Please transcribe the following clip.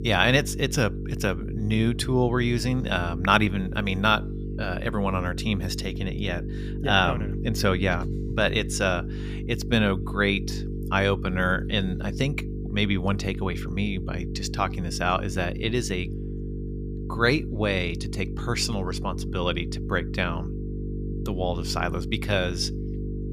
yeah and it's it's a it's a new tool we're using um not even i mean not uh, everyone on our team has taken it yet yep, um no, no. and so yeah but it's uh it's been a great eye-opener and i think maybe one takeaway for me by just talking this out is that it is a Great way to take personal responsibility to break down the walls of silos because